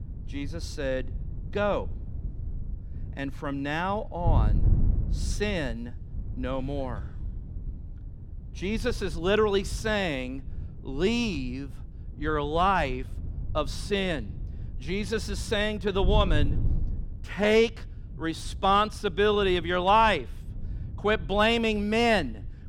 jesus said go and from now on sin no more jesus is literally saying leave your life of sin jesus is saying to the woman take responsibility of your life quit blaming men